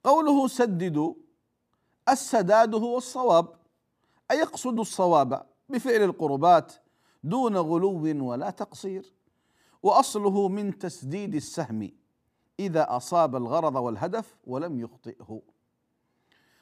قوله سددوا السداد هو الصواب ايقصد أي الصواب بفعل القربات دون غلو ولا تقصير واصله من تسديد السهم اذا اصاب الغرض والهدف ولم يخطئه